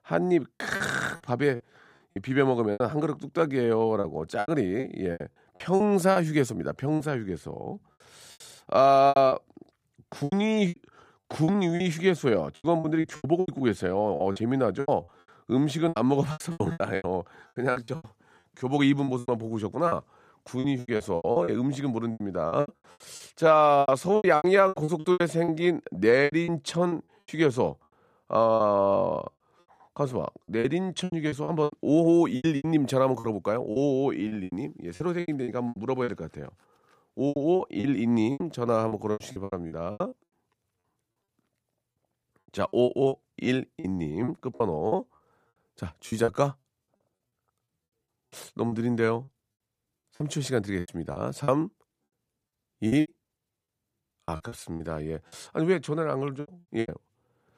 한입크 밥에 비벼 먹으면 한 그릇 뚝딱이에요.라고 짜그리 예, 평사휴게소입니다. 평사휴게소. 아. 군위, 군위 휴게소요 직원분들이 교복을 입고 계세요. 어, 재미나죠? 음식은 안 먹어봤서 몰라요. 그냥 저 교복 입은 모습만 보고 오셨구나. 군위 휴게소. 예, 음식은 모른답니다. 자 서울 양양 고속도로에 생긴 내린천 휴게소. 어, 가서 봐. 내린천 휴게소 한번 5호 12님 전화 한번 걸어볼까요? 5 5 12님. 예, 새로 생긴 데니까 한번 물어봐야 될것 같아요. 5512님, 전화 한번 걸어주시기 바랍니다. 자, 5512님, 끝번호. 자, 주의자 가 너무 느린데요? 3초 시간 드리겠습니다. 3, 2, 아깝습니다. 예. 아니, 왜 전화를 안 걸죠? 예.